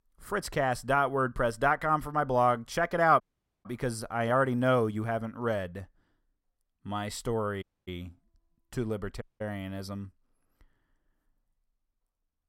fritzcast.wordpress.com for my blog. Check it out because I already know you haven't read my story to libertarianism.